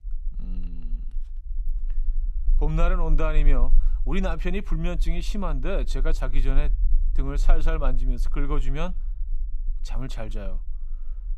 봄날은 온다니며, 아 우리 남편이 불면증이 심한데, 제가 자기 전에 등을 살살 만지면서 긁어주면 잠을 잘 자요.